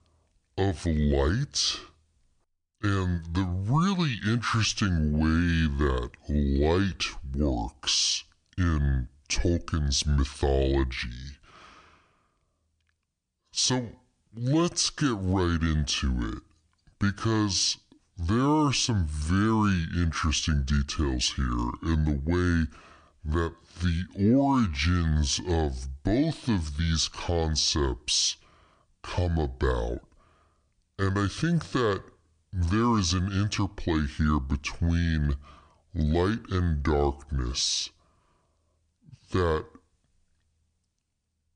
of light, and the really interesting way that light works in Tolkien's mythology. So let's get right into it, because there are some very interesting details here in the way that the origins of both of these concepts come about. And I think that. There is an interplay here between light and darkness that